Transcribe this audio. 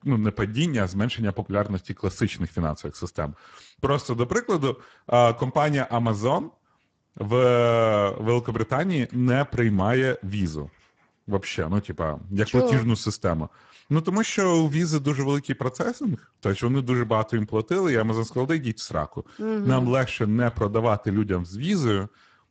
ну, не падіння, а зменшення популярності класичних фінансових систем. Просто до прикладу, компанія Amazon. В Великобританії не приймає візу Вообще, ну, типа, як Чого? платіжну систему. Ну, тому що у візи дуже великий процесинг. тож вони дуже багато їм платили. Я ми за йдіть в сраку. Угу. Нам легше не продавати людям з візою,